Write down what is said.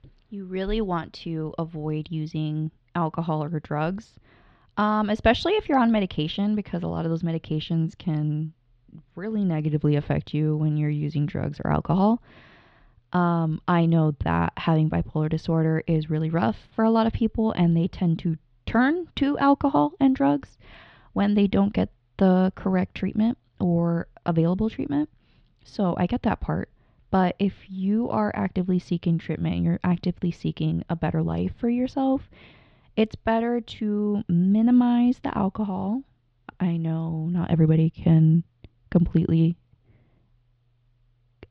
You really want to avoid using alcohol or drugs, um, especially if you're on medication, because a lot of those medications can really negatively affect you when you're using drugs or alcohol. Um, I know that having bipolar disorder is really rough for a lot of people, and they tend to turn to alcohol and drugs when they don't get the correct treatment or available treatment. So, I get that part. But if you are actively seeking treatment, and you're actively seeking a better life for yourself, it's better to minimize the alcohol. I know not everybody can completely